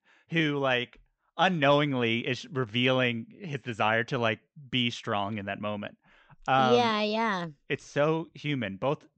who like unknowingly is revealing his desire to like be strong in that moment um, yeah yeah it's so human both